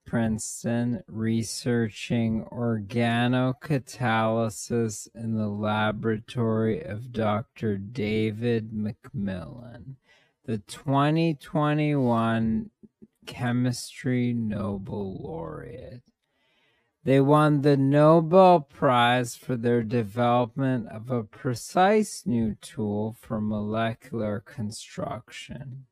Princeton, researching organocatalysis in the laboratory of Dr. David McMillan, the 2021 Chemistry Nobel Laureate. They won the Nobel Prize for their development of a precise new tool for molecular construction,